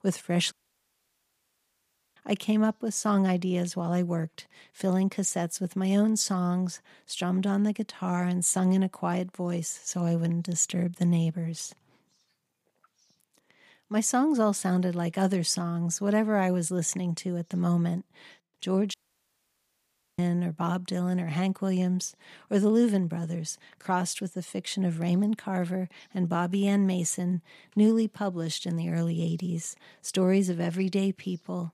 with freshly I came up with song ideas while I worked, filling cassettes with my own songs, strummed on the guitar, and sung in a quiet voice so I wouldn't disturb the neighbors. My songs all sounded like other songs, whatever I was listening to at the moment. George Lynn or Bob Dylan or Hank Williams, or the Leuven brothers, crossed with the fiction of Raymond Carver and Bobby Ann Mason, newly published in the early 80s, stories of everyday people.